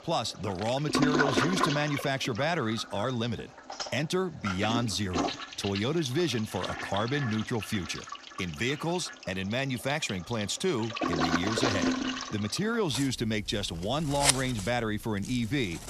Plus, the raw materials used to manufacture batteries are limited. Enter Beyond Zero Toyota's vision for a carbon neutral future. In vehicles and in manufacturing plants, too, in the years ahead. The materials used to make just one long range battery for an EV